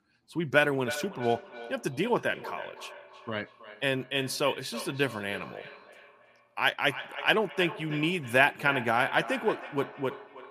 So we better win a Super Bowl you have to deal with that in college. Right. And and so it's just a different animal. I I I don't think you need that kind of guy. I think what what what